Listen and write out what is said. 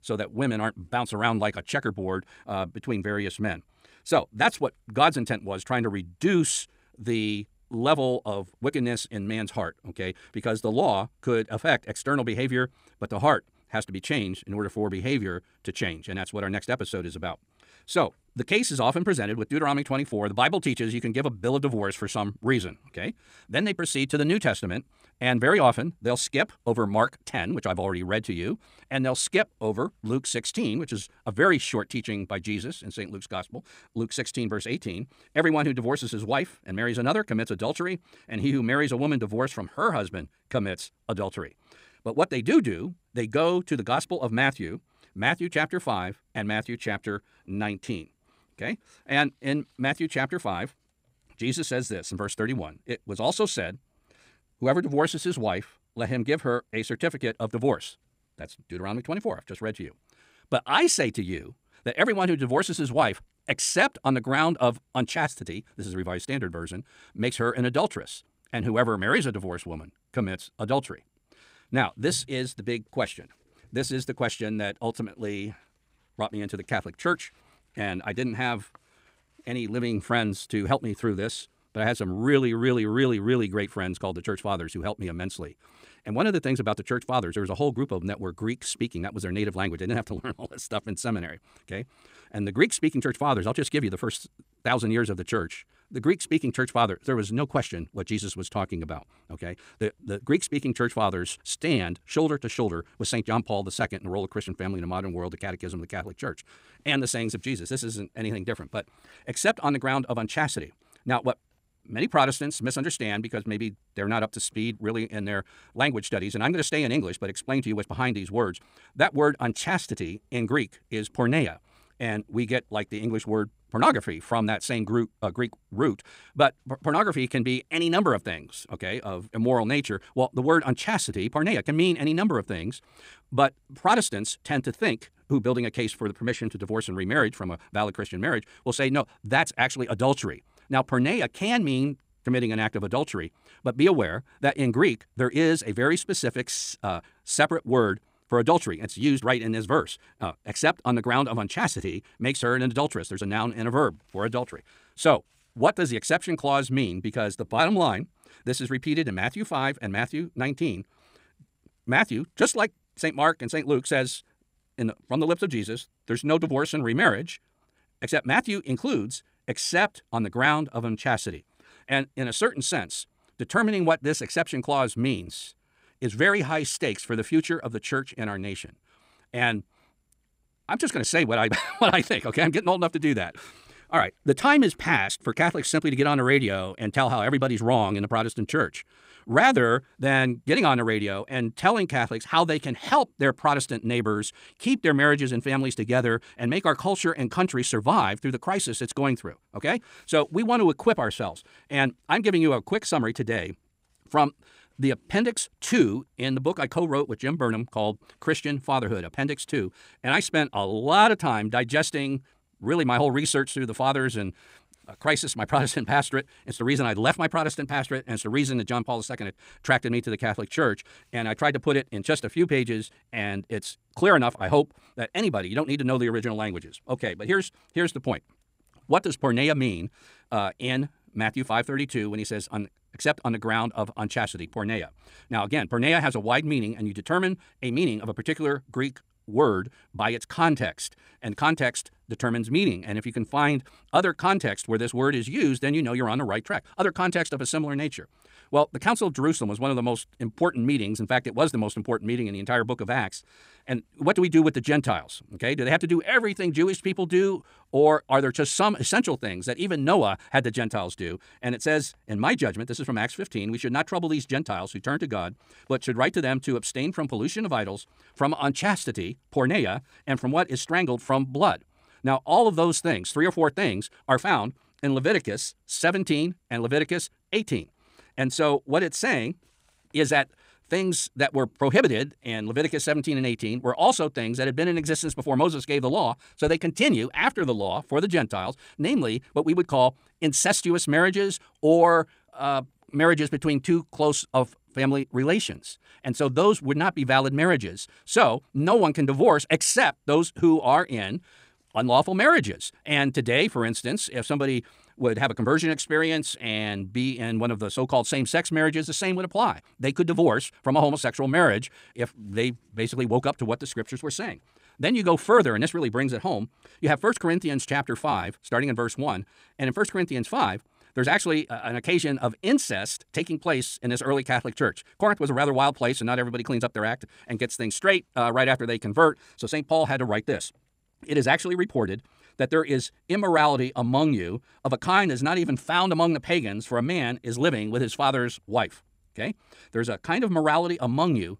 so that women aren't bounced around like a checkerboard uh, between various men. So that's what God's intent was trying to reduce the. Level of wickedness in man's heart, okay? Because the law could affect external behavior, but the heart has to be changed in order for behavior to change. And that's what our next episode is about. So the case is often presented with Deuteronomy 24. The Bible teaches you can give a bill of divorce for some reason, okay? Then they proceed to the New Testament and very often they'll skip over mark 10 which i've already read to you and they'll skip over luke 16 which is a very short teaching by jesus in saint luke's gospel luke 16 verse 18 everyone who divorces his wife and marries another commits adultery and he who marries a woman divorced from her husband commits adultery but what they do do they go to the gospel of matthew Matthew chapter 5 and Matthew chapter 19. Okay? And in Matthew chapter 5, Jesus says this in verse 31 It was also said, Whoever divorces his wife, let him give her a certificate of divorce. That's Deuteronomy 24. I've just read to you. But I say to you that everyone who divorces his wife, except on the ground of Unchastity, this is a Revised Standard Version, makes her an adulteress. And whoever marries a divorced woman commits adultery. Now, this is the big question. This is the question that ultimately brought me into the Catholic Church. And I didn't have any living friends to help me through this. But I had some really, really, really, really great friends called the Church Fathers who helped me immensely. And one of the things about the church fathers, there was a whole group of them that were Greek-speaking. That was their native language. They didn't have to learn all this stuff in seminary. Okay. And the Greek-speaking church fathers, I'll just give you the first thousand years of the church. The Greek-speaking church fathers, there was no question what Jesus was talking about okay? The, the Greek-speaking church fathers stand shoulder to shoulder with St. John Paul II in the role of Christian family in a modern world, the Catechism of the Catholic Church, and the sayings of Jesus. This isn't anything different, but except on the ground of unchastity. Now, what many Protestants misunderstand, because maybe they're not up to speed really in their language studies, and I'm going to stay in English but explain to you what's behind these words, that word unchastity in Greek is porneia, and we get like the English word pornography from that same group, uh, Greek root. But p- pornography can be any number of things, okay, of immoral nature. Well, the word unchastity, porneia, can mean any number of things, but Protestants tend to think. Who building a case for the permission to divorce and remarriage from a valid Christian marriage will say, no, that's actually adultery. Now, pernea can mean committing an act of adultery, but be aware that in Greek there is a very specific uh, separate word for adultery. It's used right in this verse uh, except on the ground of unchastity makes her an adulteress. There's a noun and a verb for adultery. So, what does the exception clause mean? Because the bottom line, this is repeated in Matthew 5 and Matthew 19. Matthew, just like St. Mark and St. Luke, says in the, from the lips of Jesus, there's no divorce and remarriage, except Matthew includes except on the ground of unchastity. And in a certain sense, determining what this exception clause means is very high stakes for the future of the church and our nation and i'm just going to say what i what i think okay i'm getting old enough to do that all right the time is passed for catholics simply to get on the radio and tell how everybody's wrong in the protestant church rather than getting on the radio and telling Catholics how they can help their Protestant neighbors keep their marriages and families together and make our culture and country survive through the crisis it's going through. Okay? So we want to equip ourselves. And I'm giving you a quick summary today from the Appendix 2. In the book I co wrote with Jim Burnham called Christian Fatherhood, Appendix Two. And I spent a lot of time digesting really my whole research through the fathers and a crisis, my Protestant pastorate. It's the reason I left my Protestant pastorate, and it's the reason that John Paul II attracted me to the Catholic Church. And I tried to put it in just a few pages, and it's clear enough, I hope that anybody, you don't need to know the original languages. Okay, but here's here's the point. What does porneia mean uh, in Matthew 5.32 when he says, except on the ground of unchastity, porneia? Now, again, porneia has a wide meaning, and you determine a meaning of a particular Greek word by its context, and context determines meaning. And if you can find... Other context where this word is used, then you know you're on the right track. Other context of a similar nature. Well, the Council of Jerusalem was one of the most important meetings. In fact, it was the most important meeting in the entire book of Acts. And what do we do with the Gentiles? Okay, do they have to do everything Jewish people do, or are there just some essential things that even Noah had the Gentiles do? And it says, in my judgment, this is from Acts 15, we should not trouble these Gentiles who turn to God, but should write to them to abstain from pollution of idols, from unchastity, porneia, and from what is strangled from blood. Now, all of those things, three or four things, are found in Leviticus 17 and Leviticus 18. And so, what it's saying is that things that were prohibited in Leviticus 17 and 18 were also things that had been in existence before Moses gave the law so they continue after the law for the Gentiles, namely what we would call incestuous marriages or uh, marriages between two close of family relations. And so those would not be valid marriages. So no one can divorce except, those who are in unlawful marriages and today for instance if somebody would have a conversion experience and be in one of the so-called same-sex marriages the same would apply they could divorce from a homosexual marriage if they basically woke up to what the scriptures were saying then you go further and this really brings it home you have first corinthians chapter five starting in verse one and in 1 Corinthians 5, there's actually an occasion of incest taking place in this early Catholic church. Corinth was a rather wild place, and not everybody cleans up their act and gets things straight uh, right after they convert. So St. Paul had to write this It is actually reported that there is immorality among you of a kind that is not even found among the pagans, for a man is living with his father's wife. Okay? There's a kind of morality among you